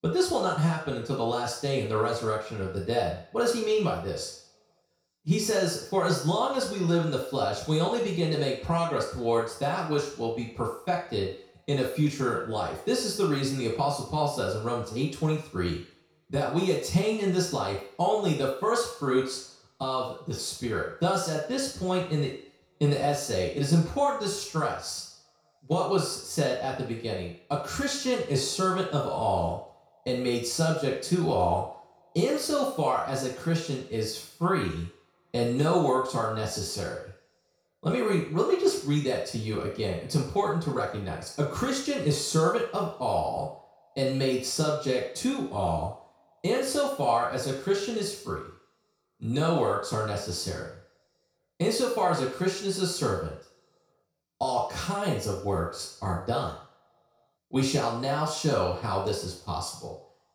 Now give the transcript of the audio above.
But this will not happen until the last day in the resurrection of the dead. What does he mean by this? He says for as long as we live in the flesh, we only begin to make progress towards that which will be perfected in a future life. This is the reason the apostle Paul says in Romans 8:23 that we attain in this life only the first fruits of the spirit. Thus at this point in the in the essay, it is important to stress what was said at the beginning. A Christian is servant of all. And made subject to all, insofar as a Christian is free and no works are necessary. Let me read, let me just read that to you again. It's important to recognize a Christian is servant of all and made subject to all, insofar as a Christian is free, no works are necessary. Insofar as a Christian is a servant, all kinds of works are done we shall now show how this is possible